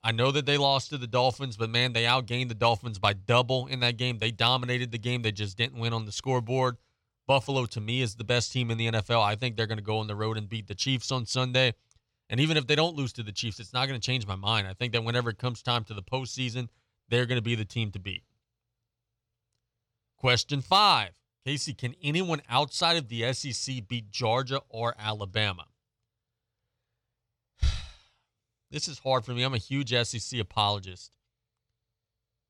I know that they lost to the Dolphins, but man, they outgained the Dolphins by double in that game. They dominated the game. They just didn't win on the scoreboard. Buffalo, to me, is the best team in the NFL. I think they're going to go on the road and beat the Chiefs on Sunday. And even if they don't lose to the Chiefs, it's not going to change my mind. I think that whenever it comes time to the postseason, they're going to be the team to beat. Question five. Casey, can anyone outside of the SEC beat Georgia or Alabama? this is hard for me. I'm a huge SEC apologist.